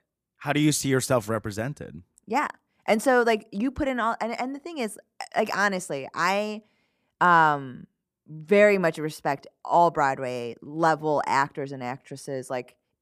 how do you see yourself represented yeah and so like you put in all and, and the thing is like honestly i um very much respect all broadway level actors and actresses like